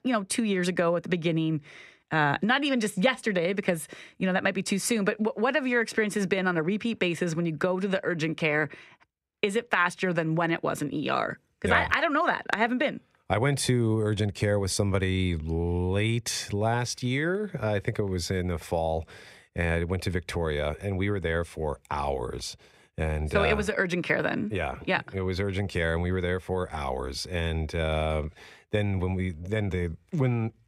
you know, two years ago at the beginning. Uh, Not even just yesterday, because you know that might be too soon. But what have your experiences been on a repeat basis when you go to the urgent care? Is it faster than when it was an ER? Because I I don't know that. I haven't been. I went to urgent care with somebody late last year. I think it was in the fall, and went to Victoria, and we were there for hours. And so uh, it was urgent care then. Yeah, yeah. It was urgent care, and we were there for hours. And uh, then when we then the when.